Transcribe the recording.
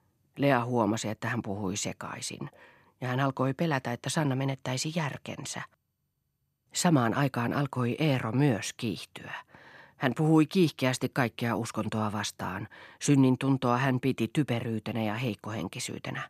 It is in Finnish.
Lea huomasi, että hän puhui sekaisin. Ja hän alkoi pelätä, että Sanna menettäisi järkensä. Samaan aikaan alkoi Eero myös kiihtyä. Hän puhui kiihkeästi kaikkea uskontoa vastaan. Synnin tuntoa hän piti typeryytenä ja heikkohenkisyytenä.